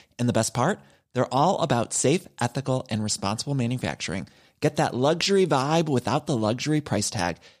And the best part, they're all about safe, ethical, and responsible manufacturing. Get that luxury vibe without the luxury price tag.